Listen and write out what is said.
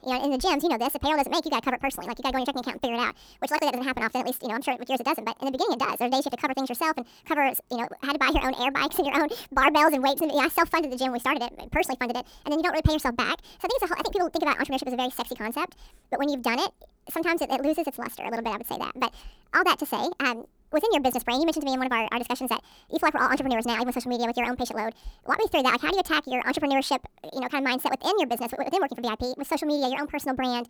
You know, in the gyms, you know this, if payroll doesn't make, you got to cover it personally. Like you got to go in your checking account and figure it out, which luckily that doesn't happen often. At least, you know, I'm sure with yours it doesn't. But in the beginning, it does. There are days you have to cover things yourself and cover, you know, had to buy your own air bikes and your own barbells and weights. And you know, I self funded the gym when we started it, personally funded it. And then you don't really pay yourself back. So I think it's a whole, I think people think about entrepreneurship as a very sexy concept. But when you've done it, sometimes it, it loses its luster a little bit i would say that but all that to say um, within your business brain you mentioned to me in one of our, our discussions that you feel like we're all entrepreneurs now even with social media with your own patient load walk me through that like how do you attack your entrepreneurship you know kind of mindset within your business w- within working for vip with social media your own personal brand